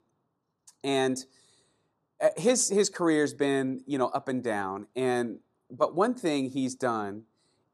and... His his career has been you know up and down and but one thing he's done